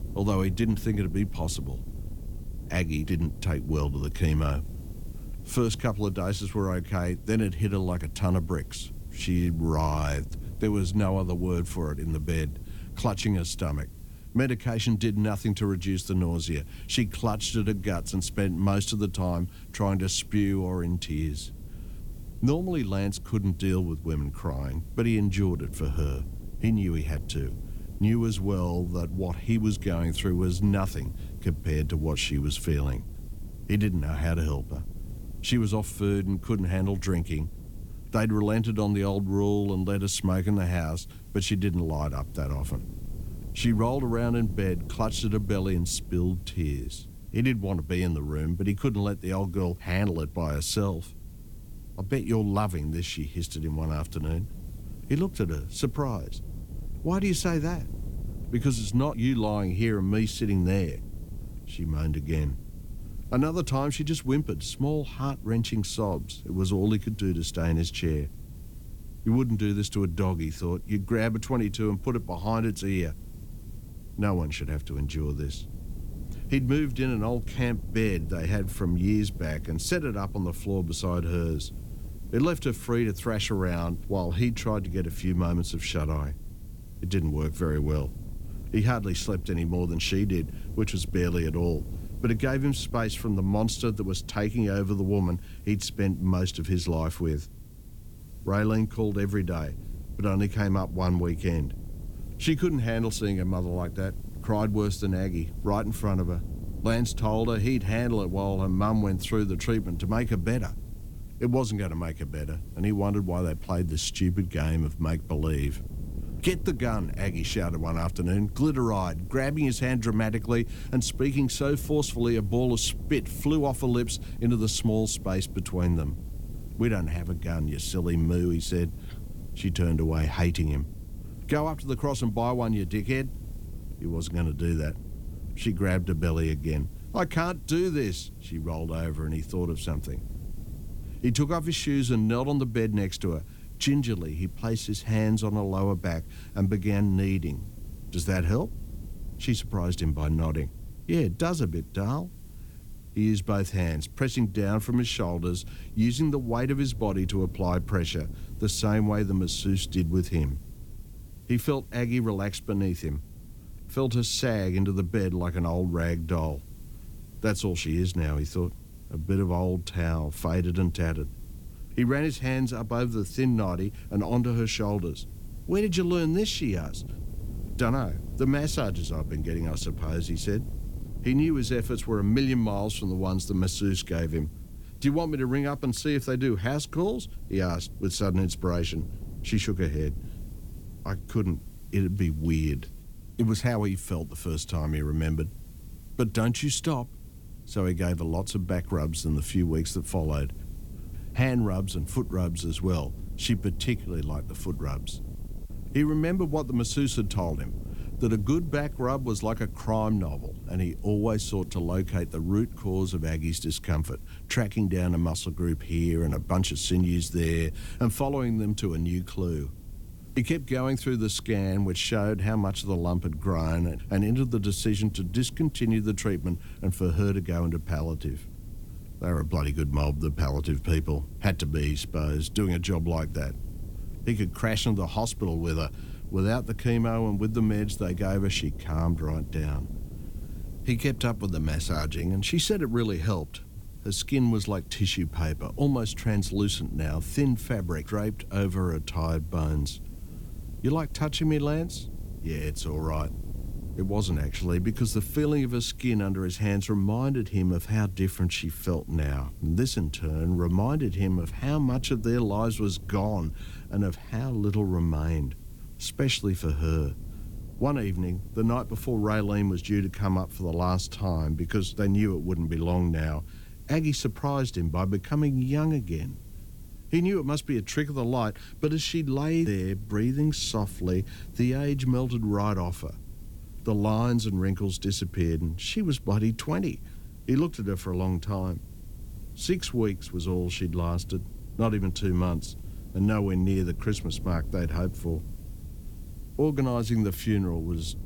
although he didn't think it'd be possible. Aggie didn't take well to the chemo. First couple of doses were okay, then it hit her like a ton of bricks. She writhed. There was no other word for it in the bed, clutching her stomach. Medication did nothing to reduce the nausea. She clutched at her guts and spent most of the time trying to spew or in tears. Normally, Lance couldn't deal with women crying, but he endured it for her. He knew he had to, knew as well that what he was going through was nothing compared to what she was feeling. He didn't know how to help her. She was off food and couldn't handle drinking. They'd relented on the old rule and let her smoke in the house, but she didn't light up that often. She rolled around in bed, clutched at her belly, and spilled tears. He didn't want to be in the room, but he couldn't let the old girl handle it by herself. I bet you're loving this, she hissed at him one afternoon. He looked at her, surprised. Why do you say that? Because it's not you lying here and me sitting there. She moaned again. Another time she just whimpered, small, heart wrenching sobs. It was all he could do to stay in his chair. You wouldn't do this to a dog, he thought. You'd grab a twenty two and put it behind its ear. No one should have to endure this. He'd moved in an old camp bed they had from years back and set it up on the floor beside hers. It left her free to thrash around while he tried to get a few moments of shut eye. It didn't work very well. He hardly slept any more than she did, which was barely at all. But it gave him space from the monster that was taking over the woman he'd spent most of his life with. Raylene called every day, but only came up one weekend. She couldn't handle seeing her mother like that, cried worse than Aggie, right in front of her. Lance told her he'd handle it while her mum went through the treatment to make her better. It wasn't going to make her better, and he wondered why they played this stupid game of make believe. Get the gun, Aggie shouted one afternoon, glitter eyed, grabbing his hand dramatically, and speaking so forcefully a ball of spit flew off her lips into the small space between them. We don't have a gun, you silly moo, he said. She turned away, hating him. Go up to the cross and buy one, you dickhead. He wasn't going to do that. She grabbed her belly again. I can't do this, she rolled over, and he thought of something. He took off his shoes and knelt on the bed next to her. Gingerly, he placed his hands on her lower back and began kneading. Does that help? She surprised him by nodding. Yeah, it does a bit, Dahl. He used both hands, pressing down from his shoulders, using the weight of his body to apply pressure, the same way the masseuse did with him. He felt Aggie relax beneath him, felt her sag into the bed like an old rag doll. That's all she is now, he thought a bit of old towel, faded and tattered. He ran his hands up over the thin nightie and onto her shoulders. Where did you learn this? she asked. Dunno. The massages I've been getting, I suppose, he said. He knew his efforts were a million miles from the ones the masseuse gave him. Do you want me to ring up and see if they do house calls? he asked, with sudden inspiration. She shook her head. I couldn't. It'd be weird. It was how he felt the first time he remembered. But don't you stop. So he gave her lots of back rubs in the few weeks that followed. Hand rubs and foot rubs as well. She particularly liked the foot rubs. He remembered what the masseuse had told him—that a good back rub was like a crime novel—and he always sought to locate the root cause of Aggie's discomfort, tracking down a muscle group here and a bunch of sinews there, and following them to a new clue. He kept going through the scan, which showed how much of the lump had grown, and entered the decision to discontinue the treatment and for her to go into palliative. They were a bloody good mob, the palliative people. Had to be, I suppose, doing a job like that. He could crash into the hospital with her. Without the chemo and with the meds they gave her, she calmed right down. He kept up with the massaging, and she said it really helped. Her skin was like tissue paper, almost translucent now, thin fabric draped over her tired bones. You like touching me, Lance? Yeah, it's all right. It wasn't actually because the feeling of her skin under his hands reminded him of how different she felt now. And this, in turn, reminded him of how much of their lives was gone and of how little remained, especially for her. One evening, the night before Raylene was due to come up for the last time because they knew it wouldn't be long now, Aggie surprised him by becoming young again. He knew it must be a trick of the light, but as she lay there breathing softly, the age melted right off her. The lines and wrinkles disappeared, and she was bloody twenty. He looked at her for a long time. Six weeks was all she'd lasted, not even two months, and nowhere near the Christmas mark they'd hoped for. Organising the funeral was